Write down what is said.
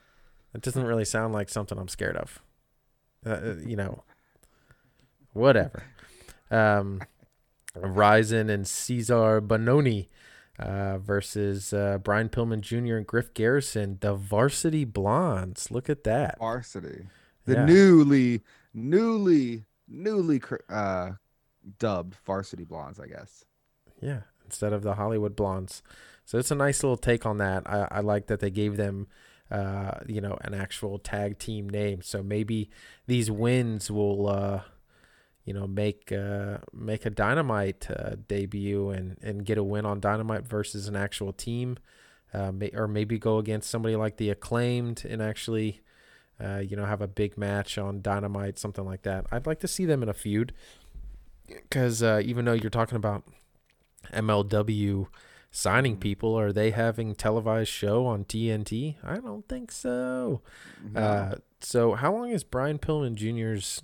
it doesn't really sound like something I'm scared of. Uh, you know, whatever. Um, Ryzen and Cesar Bononi uh, versus uh, Brian Pillman Jr. and Griff Garrison. The varsity blondes. Look at that. Varsity. The yeah. newly, newly, newly uh, dubbed varsity blondes, I guess. Yeah, instead of the Hollywood blondes. So it's a nice little take on that. I, I like that they gave them. Uh, you know, an actual tag team name. So maybe these wins will, uh, you know, make uh, make a Dynamite uh, debut and and get a win on Dynamite versus an actual team, uh, may, or maybe go against somebody like the Acclaimed and actually, uh, you know, have a big match on Dynamite, something like that. I'd like to see them in a feud, because uh, even though you're talking about MLW. Signing people, are they having televised show on TNT? I don't think so. No. Uh so how long is Brian Pillman Jr.'s